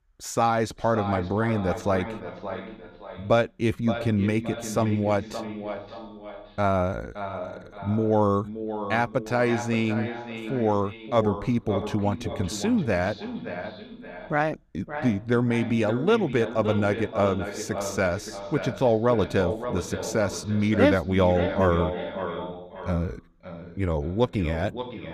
Size part of my brain that's like, but if you can make it somewhat uh, more appetizing for other people to want to consume that, right? The, there may be a little bit of a nugget of success, which it's all relative, the success meter if, that we all are, no. uh, you know, looking at.